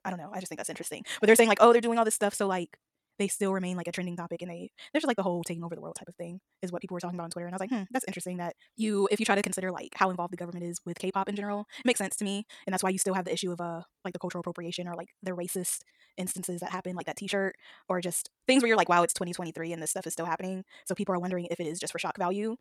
I don't know. I just think that's interesting. But they're saying like, "Oh, they're doing all this stuff so like they still remain like a trending topic and they there's just like the whole taking over the world type of thing is what people were talking about on Twitter." And I was like, "Hmm, that's interesting that you if you try to consider like how involved the government is with K-pop in general, it makes sense to me, and that's why you still have the issue of uh like the cultural appropriation or like the racist instances that happen like that t-shirt or just things where you're like wow it's 2023 and this stuff is still happening so people are wondering if it is just for shock value